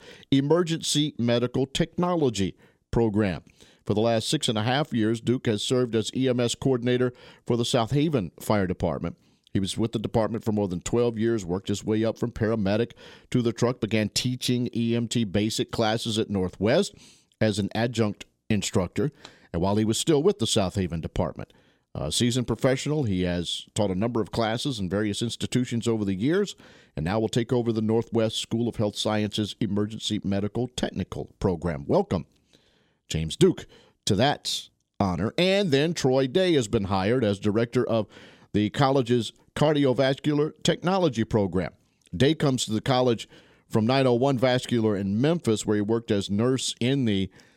Emergency Medical Technology Program. For the last six and a half years, Duke has served as EMS coordinator for the South Haven Fire Department. He was with the department for more than 12 years, worked his way up from paramedic to the truck, began teaching EMT basic classes at Northwest as an adjunct instructor, and while he was still with the South Haven department, a seasoned professional, he has taught a number of classes in various institutions over the years, and now will take over the Northwest School of Health Sciences Emergency Medical Technical Program. Welcome, James Duke, to that honor. And then Troy Day has been hired as director of. The college's cardiovascular technology program. Day comes to the college from 901 Vascular in Memphis, where he worked as nurse in the